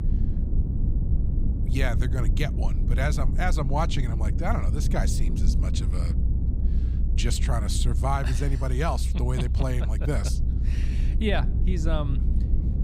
yeah they're gonna get one but as i'm as i'm watching it i'm like i don't know this guy seems as much of a just trying to survive as anybody else the way they play him like this yeah he's um